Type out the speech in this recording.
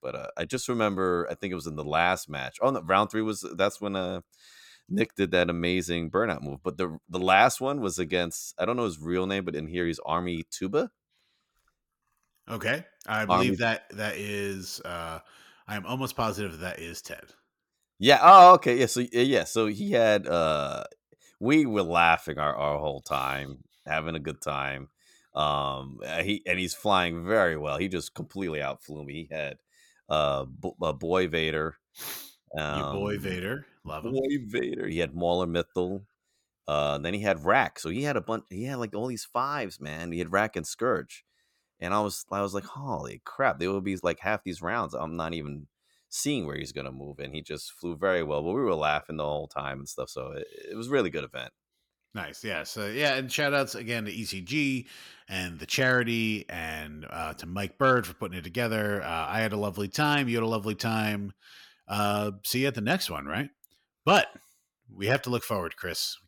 uh, I just remember I think it was in the last match. Oh no, round three was that's when uh, Nick did that amazing burnout move. But the the last one was against I don't know his real name, but in here he's Army Tuba. Okay, I believe Army. that that is. Uh, I am almost positive that is Ted. Yeah. Oh. Okay. Yeah. So yeah. So he had. Uh, we were laughing our, our whole time, having a good time. Um, he, and he's flying very well. He just completely outflew me. He had, uh, b- a boy Vader, um, boy Vader, love him. Boy Vader. He had Mauler myth. Uh, and then he had rack. So he had a bunch, he had like all these fives, man. He had rack and scourge. And I was, I was like, Holy crap. There will be like half these rounds. I'm not even seeing where he's going to move and He just flew very well, but we were laughing the whole time and stuff. So it, it was a really good event nice yeah so yeah and shout outs again to ecg and the charity and uh, to mike bird for putting it together uh, i had a lovely time you had a lovely time uh, see you at the next one right but we have to look forward chris